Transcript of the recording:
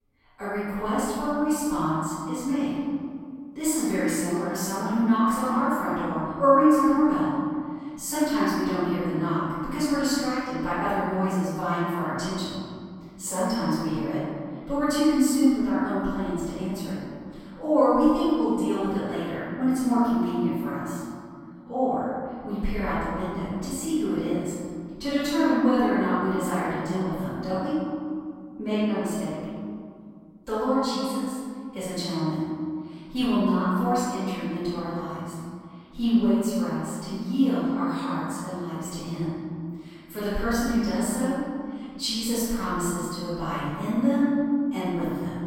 a request for a response is made. This is very similar to someone who knocks on our front door or rings our doorbell. Sometimes we don't hear the knock because we're distracted by other noises vying for our attention. Sometimes we hear it, but we're too consumed with our own plans to answer it. Or we think we'll deal with it later when it's more convenient for us. Or we peer out the window to see who it is, to determine whether or not we desire to deal with them, don't we? Make no mistake. The Lord Jesus is a gentleman, He will not force entry into our lives. He waits for us to yield our hearts and lives to Him. For the person who does so, Jesus promises to abide in them and with them.